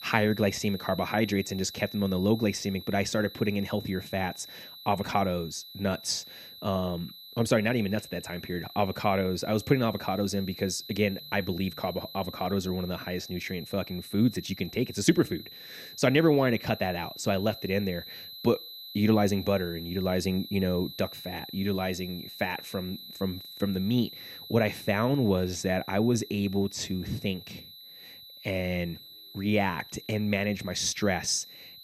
higher glycemic carbohydrates and just kept them on the low glycemic, but I started putting in healthier fats avocados, nuts. Um, I'm sorry, not even nuts at that time period. Avocados. I was putting avocados in because, again, I believe avocados are one of the highest nutrient fucking foods that you can take. It's a superfood. So I never wanted to cut that out. So I left it in there. But utilizing butter and utilizing you know duck fat utilizing fat from from from the meat what i found was that i was able to think and react and manage my stress